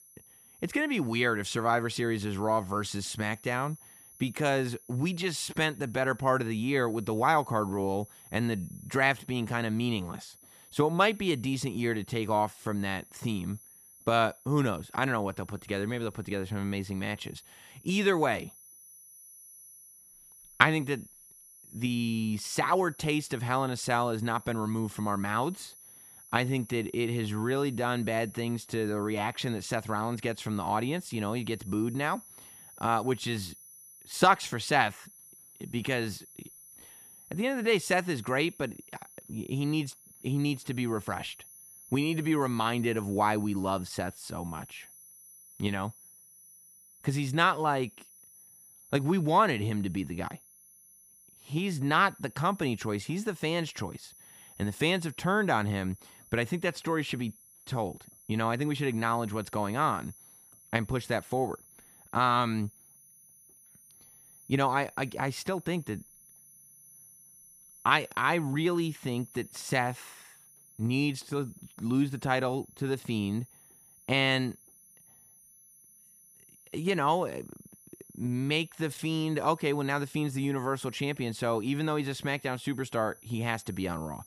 it's going to be weird if Survivor Series is Raw versus SmackDown because we just spent the better part of the year with the wildcard rule and the draft being kind of meaningless. So it might be a decent year to take off from that theme, but who knows? I don't know what they'll put together. Maybe they'll put together some amazing matches. Either way, I think that the sour taste of hell in a cell has not been removed from our mouths i think that it has really done bad things to the reaction that seth rollins gets from the audience you know he gets booed now uh, which is sucks for seth because at the end of the day seth is great but he needs he needs to be refreshed we need to be reminded of why we love seth so much you know because he's not like like we wanted him to be the guy he's not the company choice he's the fans choice and the fans have turned on him but i think that story should be told you know i think we should acknowledge what's going on and push that forward um, you know I, I i still think that i i really think that seth needs to lose the title to the fiend and you know make the fiend okay, well now the fiend's the universal champion. So even though he's a SmackDown superstar, he has to be on Raw.